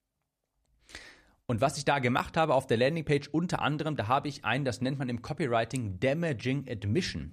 Und was ich da gemacht habe auf der Landingpage unter anderem, da habe ich ein, das nennt man im Copywriting damaging admission